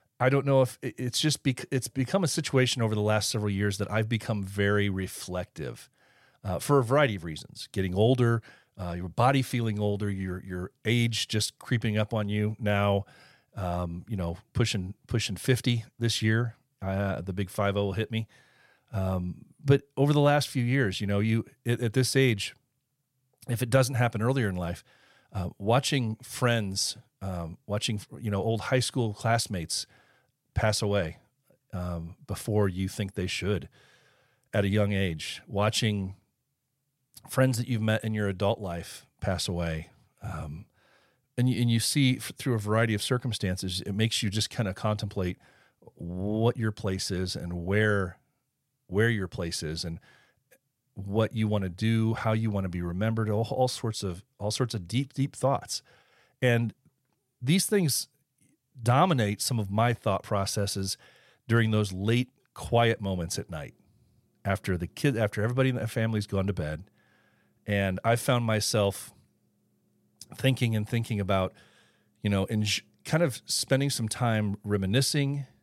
I don't know if it, it's just bec- it's become a situation over the last several years that I've become very reflective. Uh, for a variety of reasons, getting older, uh, your body feeling older, your your age just creeping up on you. Now, um, you know, pushing pushing fifty this year, uh, the big five zero hit me. Um, but over the last few years, you know, you it, at this age, if it doesn't happen earlier in life, uh, watching friends, um, watching you know old high school classmates pass away um, before you think they should, at a young age, watching. Friends that you've met in your adult life pass away, um, and, you, and you see f- through a variety of circumstances. It makes you just kind of contemplate what your place is and where where your place is, and what you want to do, how you want to be remembered. All, all sorts of all sorts of deep, deep thoughts, and these things dominate some of my thought processes during those late, quiet moments at night after the kid after everybody in that family's gone to bed. And I found myself thinking and thinking about, you know, enj- kind of spending some time reminiscing,